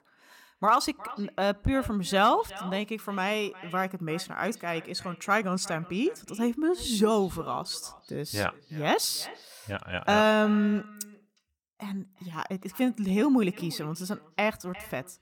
maar als ik uh, puur voor mezelf. Dan denk ik, voor mij waar ik het meest naar uitkijk, is gewoon Trigon Stampede. Want dat heeft me zo verrast. Dus yeah. yes. Yeah, yeah, um, yeah. En ja, ik, ik vind het heel moeilijk kiezen, want ze zijn echt wordt vet. Uh,